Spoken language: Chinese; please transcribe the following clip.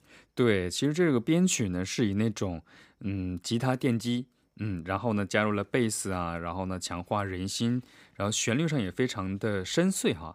、对，其实这个编曲呢是以那种嗯，吉他电击。嗯，然后呢，加入了贝斯啊，然后呢，强化人心，然后旋律上也非常的深邃哈